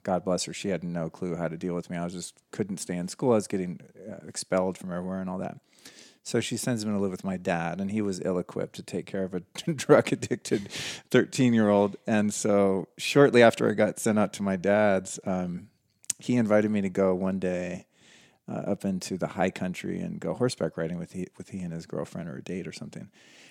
God bless her, she had no clue how to deal with me. I was just couldn't stay in school. I was getting uh, expelled from everywhere and all that. So, she sends me to live with my dad, and he was ill equipped to take care of a drug addicted 13 year old. And so, shortly after I got sent out to my dad's, um, he invited me to go one day uh, up into the high country and go horseback riding with he, with he and his girlfriend or a date or something.